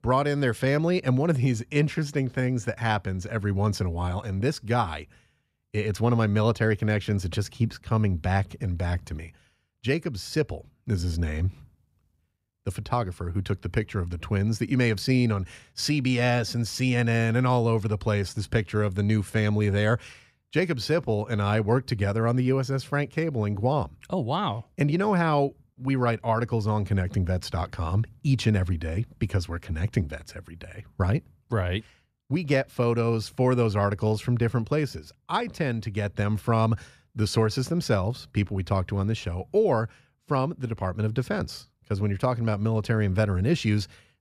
brought in their family, and one of these interesting things that happens every once in a while. And this guy, it's one of my military connections, it just keeps coming back and back to me. Jacob Sippel is his name, the photographer who took the picture of the twins that you may have seen on CBS and CNN and all over the place, this picture of the new family there. Jacob Sippel and I worked together on the USS Frank Cable in Guam. Oh, wow. And you know how we write articles on ConnectingVets.com each and every day because we're connecting vets every day, right? Right. We get photos for those articles from different places. I tend to get them from the sources themselves people we talked to on the show or from the department of defense because when you're talking about military and veteran issues